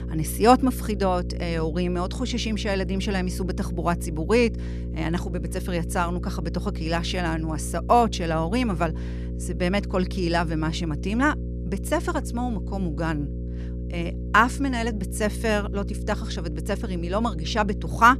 הנסיעות מפחידות, הורים מאוד חוששים שהילדים שלהם ייסעו בתחבורה ציבורית. אנחנו בבית ספר יצרנו ככה בתוך הקהילה שלנו הסעות של ההורים, אבל זה באמת כל קהילה ומה שמתאים לה. בית ספר עצמו הוא מקום מוגן. אף מנהלת בית ספר לא תפתח עכשיו את בית ספר אם היא לא מרגישה בטוחה